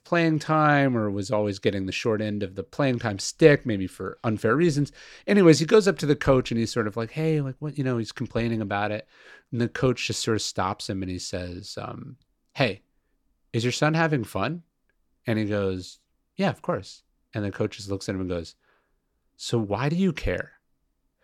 playing time, or was always getting the short end of the playing time stick, maybe for unfair reasons. Anyways, he goes up to the coach and he's sort of like, "Hey, like what?" You know, he's complaining about it. And the coach just sort of stops him and he says, um, "Hey, is your son having fun?" And he goes, "Yeah, of course." And the coach just looks at him and goes so why do you care